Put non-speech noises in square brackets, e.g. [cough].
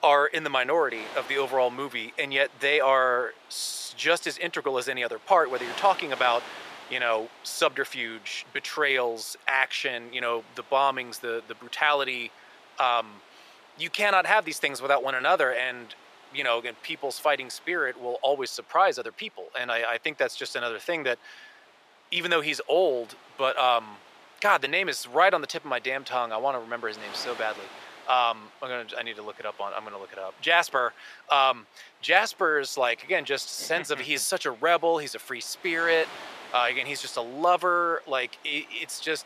are in the minority of the overall movie and yet they are just as integral as any other part whether you're talking about you know subterfuge betrayals action you know the bombings the the brutality um you cannot have these things without one another. And, you know, again, people's fighting spirit will always surprise other people. And I, I, think that's just another thing that even though he's old, but, um, God, the name is right on the tip of my damn tongue. I want to remember his name so badly. Um, I'm going to, I need to look it up on, I'm going to look it up. Jasper, um, Jasper's like, again, just a sense of, [laughs] he's such a rebel. He's a free spirit. Uh, again, he's just a lover. Like it, it's